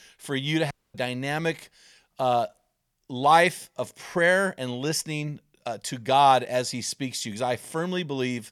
for you to have dynamic uh, life of prayer and listening uh, to god as he speaks to you because i firmly believe